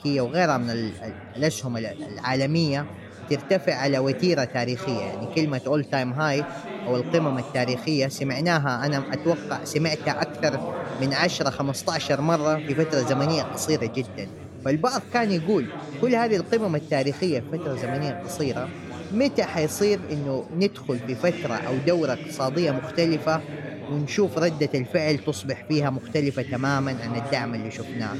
وغيرها من الاسهم العالميه بترتفع على وتيره تاريخيه، يعني كلمه اول تايم هاي او القمم التاريخيه سمعناها انا اتوقع سمعتها اكثر من 10 15 مره في فتره زمنيه قصيره جدا، فالبعض كان يقول كل هذه القمم التاريخيه في فتره زمنيه قصيره متى حيصير انه ندخل في فتره او دوره اقتصاديه مختلفه ونشوف ردة الفعل تصبح فيها مختلفة تماما عن الدعم اللي شفناه